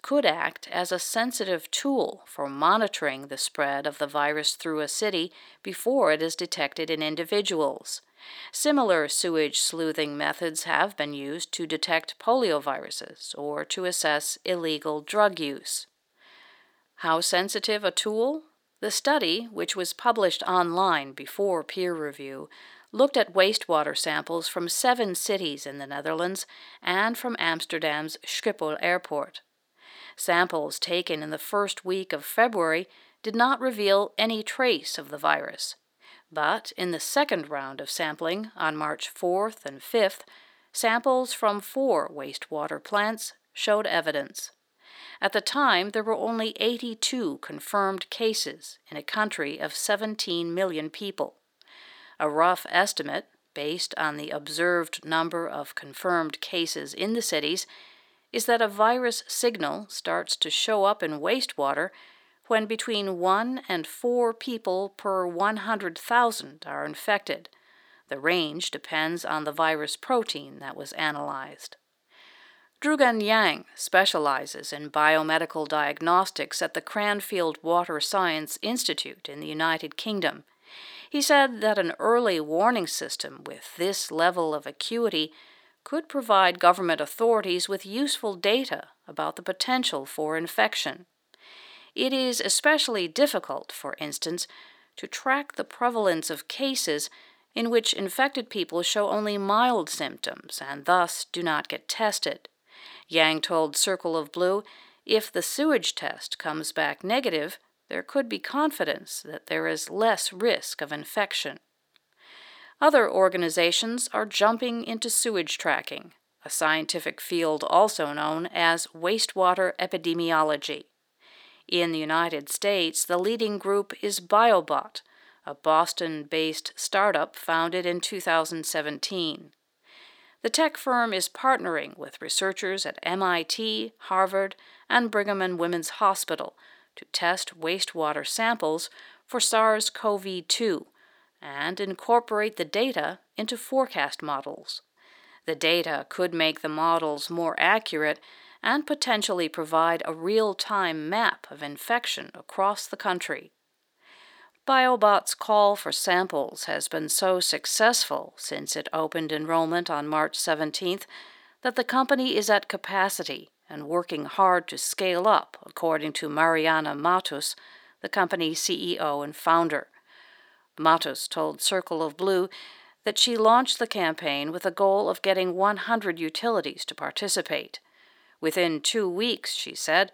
could act as a sensitive tool for monitoring the spread of the virus through a city before it is detected in individuals. Similar sewage sleuthing methods have been used to detect polioviruses or to assess illegal drug use. How sensitive a tool? The study, which was published online before peer review, Looked at wastewater samples from seven cities in the Netherlands and from Amsterdam's Schiphol Airport. Samples taken in the first week of February did not reveal any trace of the virus, but in the second round of sampling on March 4th and 5th, samples from four wastewater plants showed evidence. At the time, there were only 82 confirmed cases in a country of 17 million people. A rough estimate, based on the observed number of confirmed cases in the cities, is that a virus signal starts to show up in wastewater when between one and four people per 100,000 are infected. The range depends on the virus protein that was analyzed. Drugen Yang specializes in biomedical diagnostics at the Cranfield Water Science Institute in the United Kingdom. He said that an early warning system with this level of acuity could provide government authorities with useful data about the potential for infection. It is especially difficult, for instance, to track the prevalence of cases in which infected people show only mild symptoms and thus do not get tested. Yang told Circle of Blue if the sewage test comes back negative, there could be confidence that there is less risk of infection. Other organizations are jumping into sewage tracking, a scientific field also known as wastewater epidemiology. In the United States, the leading group is BioBot, a Boston based startup founded in 2017. The tech firm is partnering with researchers at MIT, Harvard, and Brigham and Women's Hospital. To test wastewater samples for SARS CoV 2 and incorporate the data into forecast models. The data could make the models more accurate and potentially provide a real time map of infection across the country. BioBot's call for samples has been so successful since it opened enrollment on March 17th that the company is at capacity. And working hard to scale up, according to Mariana Matus, the company's CEO and founder. Matus told Circle of Blue that she launched the campaign with a goal of getting 100 utilities to participate. Within two weeks, she said,